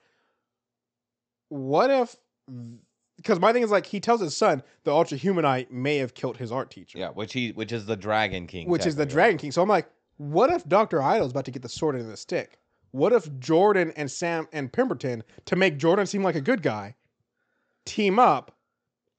What if? Because my thing is like he tells his son the Humanite may have killed his art teacher. Yeah, which he which is the Dragon King, which is the like. Dragon King. So I'm like. What if Doctor Ido is about to get the sword into the stick? What if Jordan and Sam and Pemberton, to make Jordan seem like a good guy, team up